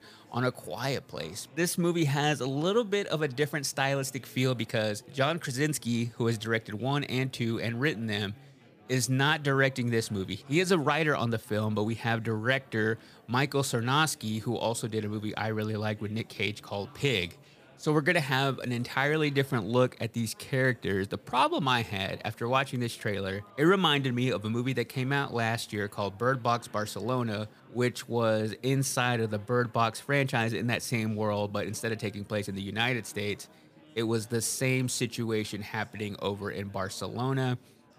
on a quiet place. This movie has a little bit of a different stylistic feel because John Krasinski, who has directed one and two and written them, is not directing this movie. He is a writer on the film, but we have director Michael Cernosky, who also did a movie I really liked with Nick Cage called Pig. So we're gonna have an entirely different look at these characters. The problem I had after watching this trailer, it reminded me of a movie that came out last year called Bird Box Barcelona, which was inside of the Bird Box franchise in that same world, but instead of taking place in the United States, it was the same situation happening over in Barcelona.